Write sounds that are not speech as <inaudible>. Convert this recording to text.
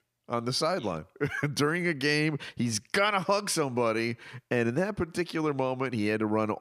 On the sideline. Yeah. <laughs> During a game he's gonna hug somebody and in that particular moment he had to run